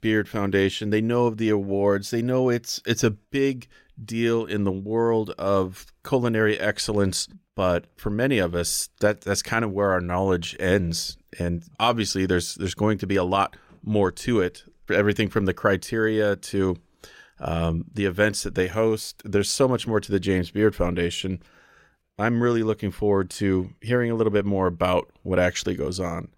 Foundation. They know of the awards. They know it's it's a big deal in the world of culinary excellence, but for many of us, that that's kind of where our knowledge ends. And obviously there's there's going to be a lot more to it everything from the criteria to um, the events that they host. There's so much more to the James Beard Foundation. I'm really looking forward to hearing a little bit more about what actually goes on,